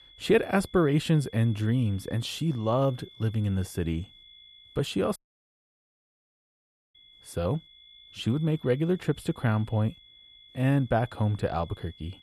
She had aspirations and dreams and she loved living in the city. But she also So, she would make regular trips to Crown Point and back home to Albuquerque.